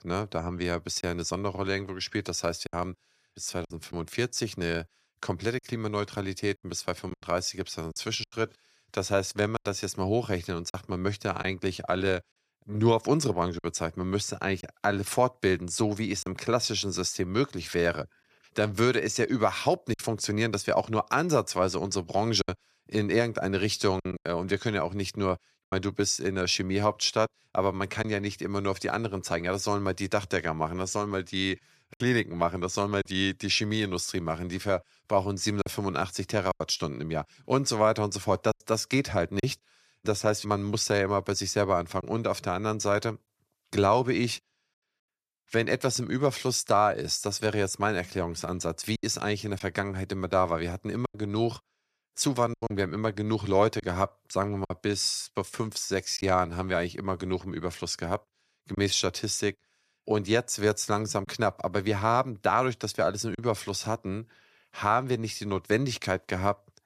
Ne? Da haben wir ja bisher eine Sonderrolle irgendwo gespielt. Das heißt, wir haben bis 2045 eine komplette Klimaneutralität und bis 2035 gibt es einen Zwischenschritt. Das heißt, wenn man das jetzt mal hochrechnet und sagt, man möchte eigentlich alle nur auf unsere Branche bezeichnen, man müsste eigentlich alle fortbilden, so wie es im klassischen System möglich wäre. Dann würde es ja überhaupt nicht funktionieren, dass wir auch nur ansatzweise unsere Branche in irgendeine Richtung und wir können ja auch nicht nur, ich meine, du bist in der Chemiehauptstadt, aber man kann ja nicht immer nur auf die anderen zeigen, ja, das sollen mal die Dachdecker machen, das sollen mal die Kliniken machen, das sollen mal die, die Chemieindustrie machen, die verbrauchen 785 Terawattstunden im Jahr und so weiter und so fort. Das, das geht halt nicht. Das heißt, man muss ja immer bei sich selber anfangen. Und auf der anderen Seite glaube ich, wenn etwas im Überfluss da ist, das wäre jetzt mein Erklärungsansatz, wie es eigentlich in der Vergangenheit immer da war. Wir hatten immer genug Zuwanderung, wir haben immer genug Leute gehabt. Sagen wir mal, bis vor fünf, sechs Jahren haben wir eigentlich immer genug im Überfluss gehabt, gemäß Statistik. Und jetzt wird es langsam knapp. Aber wir haben dadurch, dass wir alles im Überfluss hatten, haben wir nicht die Notwendigkeit gehabt,